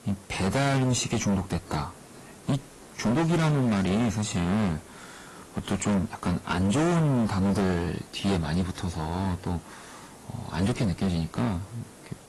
이 배달 음식에 중독됐다. 이 중독이라는 말이 사실 뭐또좀 약간 안 좋은 단어들 뒤에 많이 붙어서 또안 어 좋게 느껴지니까